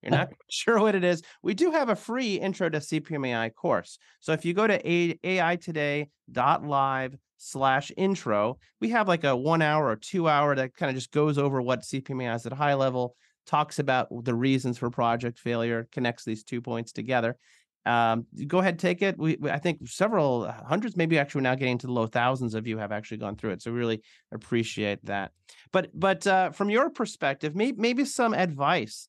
you're not quite sure what it is, we do have a free intro to CPMAI course. So if you go to a- aitoday.live slash intro, we have like a one hour or two hour that kind of just goes over what CPMAI is at high level, talks about the reasons for project failure, connects these two points together um go ahead take it we, we, i think several hundreds maybe actually now getting to the low thousands of you have actually gone through it so really appreciate that but but uh from your perspective may, maybe some advice